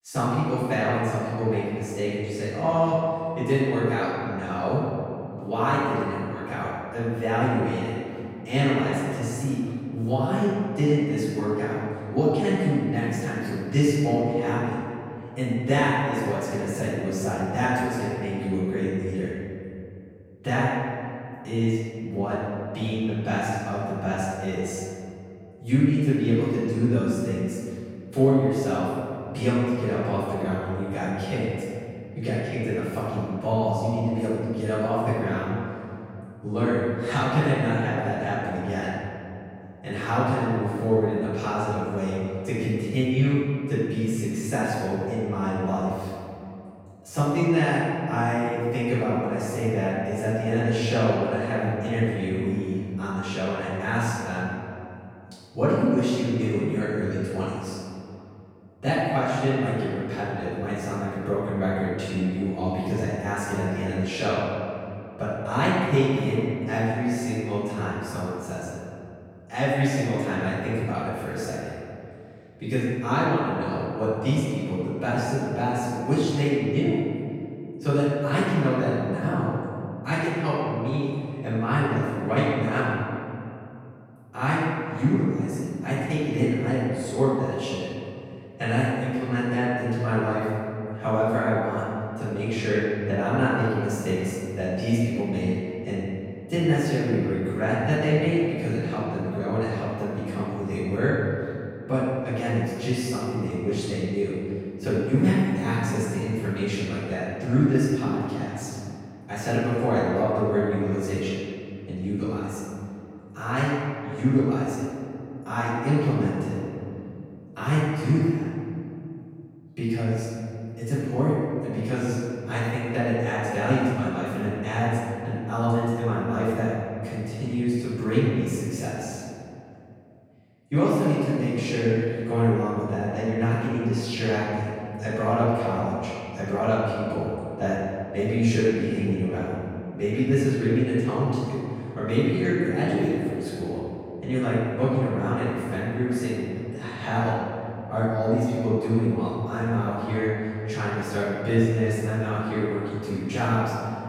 Some people fail and some people make a mistake and just say, oh, it didn't work out. No. Why didn't it work out? Evaluate it, analyze it to see why didn't this work out? What can I do next time so this won't happen? And that is what's going to set you aside. That's what's going to make you a great leader. That is what. Being the best of the best is. You need to be able to do those things for yourself, be able to get up off the ground when you got kicked. You got kicked in the fucking balls. You need to be able to get up off the ground, learn how can I not have that happen again? And how can I move forward in a positive way to continue to be successful in my life? Something that I think about when I say that is at the end of the show when I have an interviewee on the show and I ask them, What do you wish you knew in your early 20s? That question might get repetitive, might sound like a broken record to you all because I ask it at the end of the show. But I take in every single time someone says it, every single time I think about it for a second, because I want to know what these people, the best of the best, wish they knew so that i can know that now i can help me and my life right now i utilize it i take it in i absorb that shit and i implement that into my life however i want to make sure that i'm not making mistakes that these people made and didn't necessarily regret that they made because it helped them grow and it helped them become who they were but again it's just something they wish they knew so, you have access to information like that through this podcast. I said it before, I love the word utilization and utilize. I utilize it, I implement it. I do that because it's important and because I think that it adds value to my life and it adds an element in my life that continues to bring me success. You also need to make sure going along with that that you're not getting distracted. I brought up college. I brought up people that maybe you shouldn't be hanging around. Maybe this is ringing a tone to you or maybe you're graduated from school and you're like looking around at your friend group saying, "What the hell are all these people doing while I'm out here trying to start a business? I'm out here working two jobs.